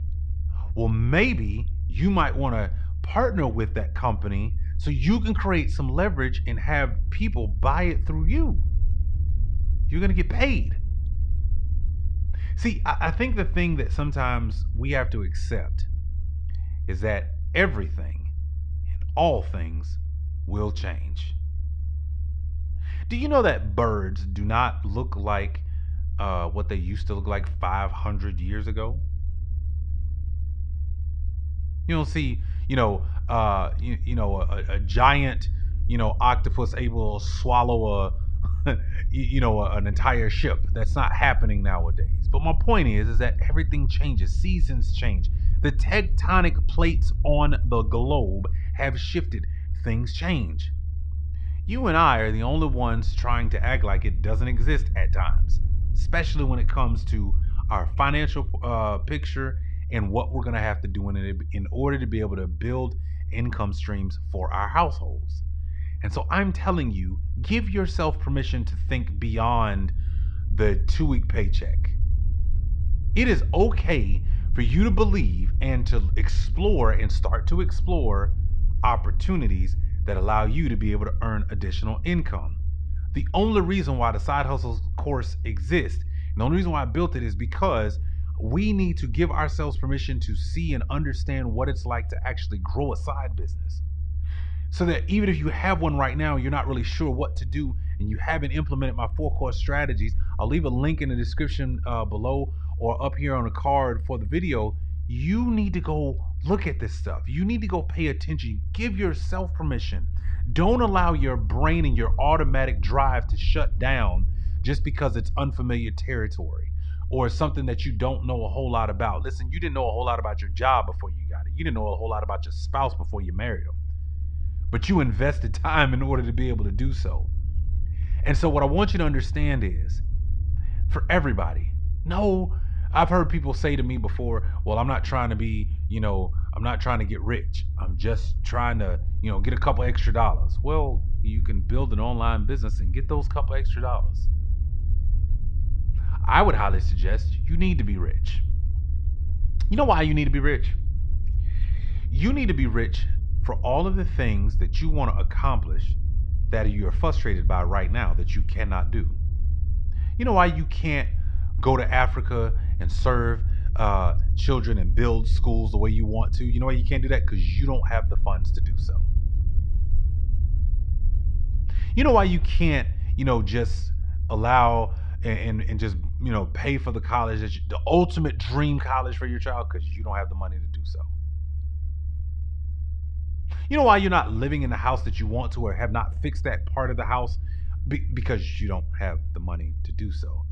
Well, maybe you might want to partner with that company so you can create some leverage and have people buy it through you. You're going to get paid. See, I think the thing that sometimes we have to accept is that everything and all things will change. Do you know that birds do not look like uh, what they used to look like 500 years ago? You don't see, you know, uh, you, you know, a, a giant, you know, octopus able to swallow a, you know, an entire ship. That's not happening nowadays. But my point is, is that everything changes. Seasons change. The tectonic plates on the globe have shifted. Things change. You and I are the only ones trying to act like it doesn't exist at times, especially when it comes to our financial uh, picture and what we're going to have to do in it in order to be able to build income streams for our households. And so I'm telling you, give yourself permission to think beyond the two-week paycheck. It is okay for you to believe and to explore and start to explore opportunities that allow you to be able to earn additional income. The only reason why the side hustle course exists, and the only reason why I built it is because we need to give ourselves permission to see and understand what it's like to actually grow a side business. So that even if you have one right now, you're not really sure what to do, and you haven't implemented my four core strategies. I'll leave a link in the description uh, below or up here on the card for the video. You need to go. Look at this stuff. You need to go pay attention. Give yourself permission. Don't allow your brain and your automatic drive to shut down just because it's unfamiliar territory or something that you don't know a whole lot about. Listen, you didn't know a whole lot about your job before you got it, you didn't know a whole lot about your spouse before you married them, but you invested time in order to be able to do so. And so, what I want you to understand is for everybody, no. I've heard people say to me before, Well, I'm not trying to be, you know, I'm not trying to get rich. I'm just trying to, you know, get a couple extra dollars. Well, you can build an online business and get those couple extra dollars. I would highly suggest you need to be rich. You know why you need to be rich? You need to be rich for all of the things that you want to accomplish that you're frustrated by right now that you cannot do. You know why you can't. Go to Africa and serve uh, children and build schools the way you want to. You know why you can't do that because you don't have the funds to do so. You know why you can't you know just allow and and just you know pay for the college that you, the ultimate dream college for your child because you don't have the money to do so. You know why you're not living in the house that you want to or have not fixed that part of the house Be- because you don't have the money to do so